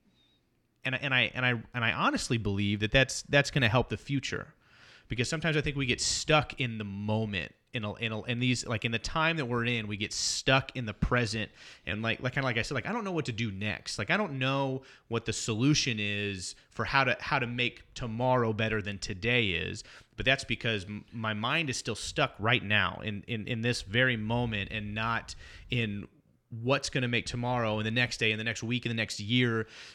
And, and I and I and I honestly believe that that's that's going to help the future, because sometimes I think we get stuck in the moment in a, in and in these like in the time that we're in, we get stuck in the present and like like kind of like I said like I don't know what to do next, like I don't know what the solution is for how to how to make tomorrow better than today is, but that's because m- my mind is still stuck right now in in in this very moment and not in what's going to make tomorrow and the next day and the next week and the next year